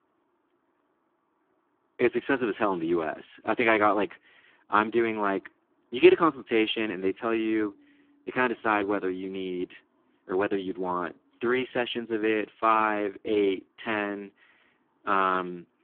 it's expensive as hell in the US. I think I got like, I'm doing like, you get a consultation and they tell you, they kind of decide whether you need or whether you'd want three sessions of it, five, eight, ten. 10. Um,